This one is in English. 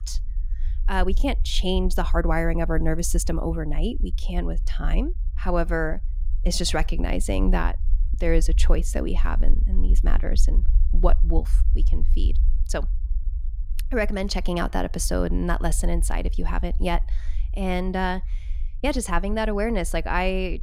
Uh, we can't change the hardwiring of our nervous system overnight. We can with time. However, it's just recognizing that there is a choice that we have in, in these matters and what wolf we can feed. So, I recommend checking out that episode and that lesson inside if you haven't yet. And uh, yeah, just having that awareness. Like, I.